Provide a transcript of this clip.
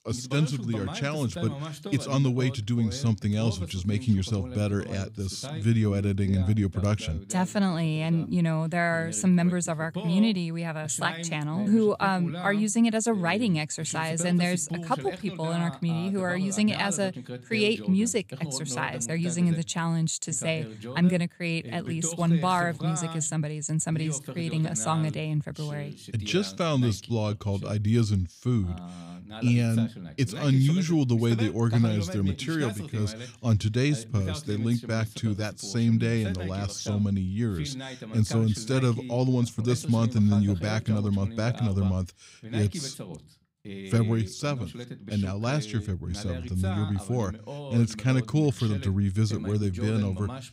ostensibly our challenge, but it's on the way to doing something else, which is making yourself better at this video editing and video production. Definitely. And, you know, there are some members of our community, we have a Slack channel, who um, are using it as a writing exercise. And there's a couple people in our community who are using it as a. Create music exercise. They're using the challenge to say, "I'm going to create at least one bar of music as somebody's." And somebody's creating a song a day in February. I just found this blog called Ideas and Food, and it's unusual the way they organize their material because on today's post they link back to that same day in the last so many years. And so instead of all the ones for this month, and then you go back another month, back another month, it's February seventh. And now, last year, February seventh, and the year before, and it's kind of cool for them to revisit where they've been over,